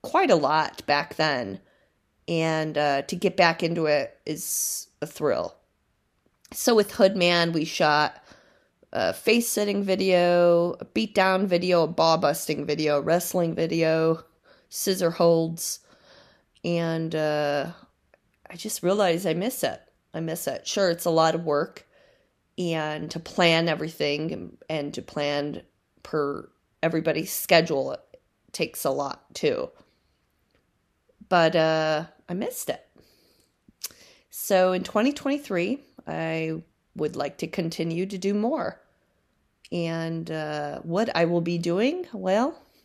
quite a lot back then and uh, to get back into it is a thrill so with hoodman we shot a face sitting video, a beat down video, a ball busting video, a wrestling video, scissor holds. And uh, I just realized I miss it. I miss it. Sure, it's a lot of work. And to plan everything and to plan per everybody's schedule it takes a lot too. But uh, I missed it. So in 2023, I. Would like to continue to do more, and uh, what I will be doing? Well,